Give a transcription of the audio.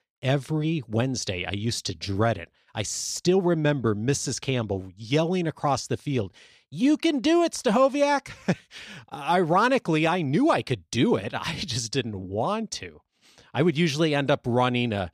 Every Wednesday, I used to dread it. I still remember Mrs. Campbell yelling across the field, You can do it, Stahoviak. Ironically, I knew I could do it. I just didn't want to. I would usually end up running a